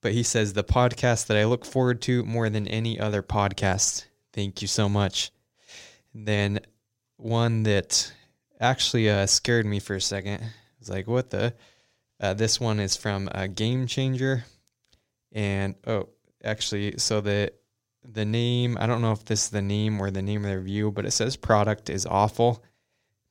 But he says the podcast that I look forward to more than any other podcast. Thank you so much. And then, one that actually uh, scared me for a second. I was like, "What the?" Uh, this one is from a uh, Game Changer. And oh, actually, so that. The name, I don't know if this is the name or the name of the review, but it says product is awful.